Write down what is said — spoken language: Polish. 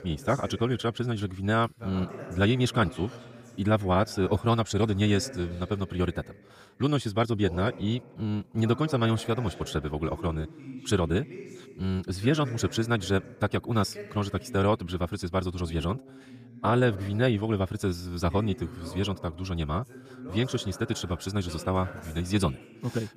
miejscach, aczkolwiek trzeba przyznać, że Gwinea mm, dla jej mieszkańców. I dla władz ochrona przyrody nie jest na pewno priorytetem. Ludność jest bardzo biedna i nie do końca mają świadomość potrzeby w ogóle ochrony przyrody. Zwierząt muszę przyznać, że tak jak u nas krąży taki stereotyp, że w Afryce jest bardzo dużo zwierząt, ale w Gwinei i w ogóle w Afryce w Zachodniej tych zwierząt tak dużo nie ma. Większość, niestety, trzeba przyznać, że została w Gwinei zjedzonych.